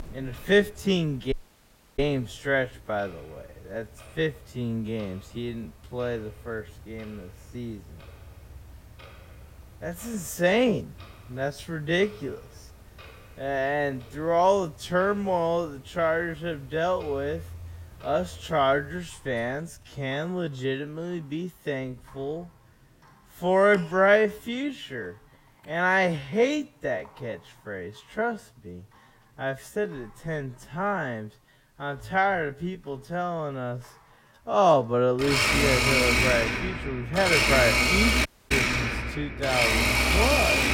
in a 15 game stretch by the way. That's 15 games. He didn't play the first game of the season. That's insane. That's ridiculous. And through all the turmoil that the Chargers have dealt with, us Chargers fans can legitimately be thankful for a bright future. And I hate that catchphrase. Trust me. I've said it 10 times. I'm tired of people telling us, "Oh, but at least you guys have a bright future." We've had a bright future since